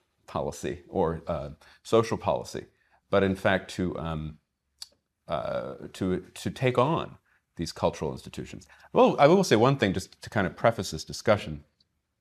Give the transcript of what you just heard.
policy or uh, social policy, but in fact to, um, uh, to, to take on these cultural institutions. well, i will say one thing just to kind of preface this discussion.